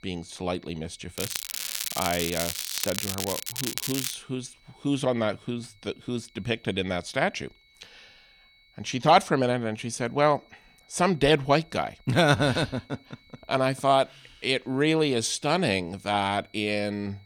being slightly mischievous, I uh, said to her, "Well, who, who's, who's, who's on that, who's, the, who's depicted in that statue?" And she thought for a minute and she said, "Well, some dead white guy. and I thought it really is stunning that in